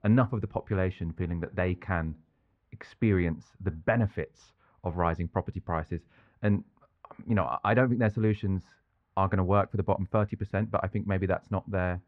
enough of the population feeling that they can experience the benefits of rising property prices. And, you know, I don't think their solutions are going to work for the bottom 30%, but I think maybe that's not their